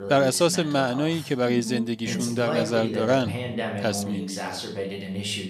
بر اساس معنایی که برای زندگیشون در نظر دارن تصمیم میگیرن.